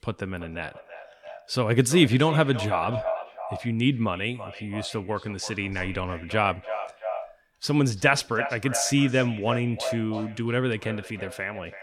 put them in a net. So I could see if you don't have a job, if you need money, if you used to work in the city now you don't have a job. If someone's desperate. I could see them wanting to do whatever they can to feed their family.